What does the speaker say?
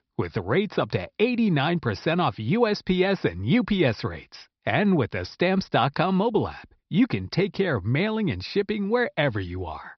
with rates up to 89% off USPS and UPS rates and with the Stamps.com mobile app. You can take care of mailing and shipping wherever you are.